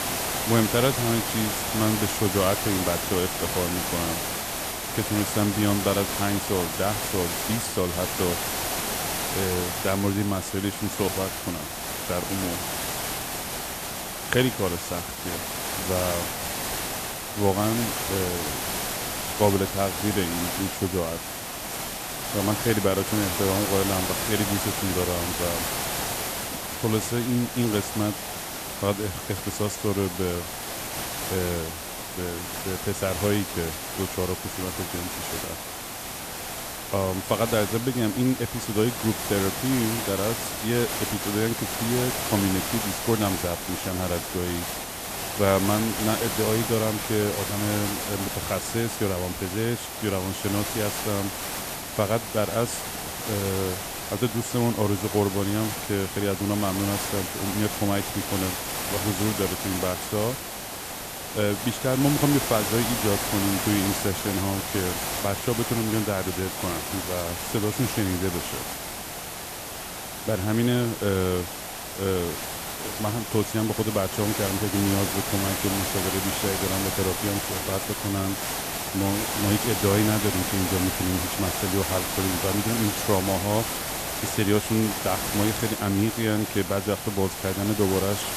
مهمتر از همه چیز من به شجاعت این بچه ها افتخار میکنم که تونستم بیان بعد از پنج سال، ده سال، 20 سال حتی در مورد مسئلهشون صحبت کنن در عموم خیلی کار سختیه و واقعا قابل تقدیر این, این شجاعت و من خیلی براشون احترام قائلم و خیلی دوستشون دارم و خلاصه این این قسمت فقط اختصاص داره به به،, به, پسرهایی که دو چهار خشونت جنسی شدن فقط در ضمن بگم این اپیزودهای گروپ تراپی در اصل یه اپیزودهایی که توی کامیونیتی دیسکورد هم ضبط میشن هر از گاهی و من نه ادعایی دارم که آدم متخصص یا روانپزشک یا روانشناسی هستم فقط در اصل دوستمون آرزو قربانی هم که خیلی از اونها ممنون هستم که میاد کمک میکنه و حضور داره تو این بحثا بیشتر ما میخوام یه فضای ایجاد کنیم توی این سشن ها که بچه ها بتونن بیان درد و دل کنن و صداشون شنیده بشه بر همین من هم توصیه به خود بچه هم کردم که اگه نیاز به کمک و مشاوره بیشتری دارن با تراپی هم صحبت بکنن ما, ما, هیچ ادعایی نداریم که اینجا میتونیم هیچ مسئله رو حل کنیم و میدونم این تراما ها ای سریاشون خیلی عمیقی که بعضی وقتا باز کردن دوبارهش